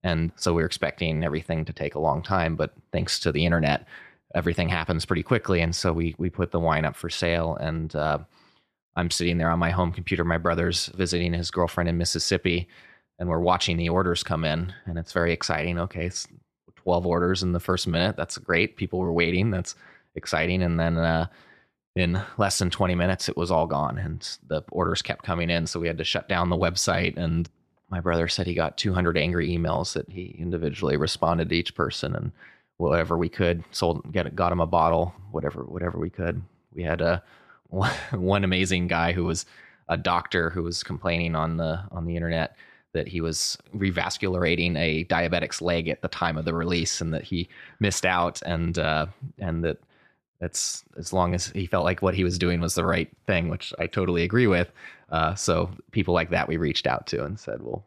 and so we we're expecting everything to take a long time but thanks to the internet everything happens pretty quickly and so we we put the wine up for sale and uh, I'm sitting there on my home computer my brother's visiting his girlfriend in Mississippi and we're watching the orders come in and it's very exciting okay it's 12 orders in the first minute that's great people were waiting that's exciting and then. uh in less than 20 minutes, it was all gone, and the orders kept coming in. So we had to shut down the website. And my brother said he got 200 angry emails that he individually responded to each person, and whatever we could sold, get got him a bottle, whatever whatever we could. We had a one amazing guy who was a doctor who was complaining on the on the internet that he was revascularating a diabetic's leg at the time of the release, and that he missed out, and uh, and that. It's as long as he felt like what he was doing was the right thing which i totally agree with uh, so people like that we reached out to and said well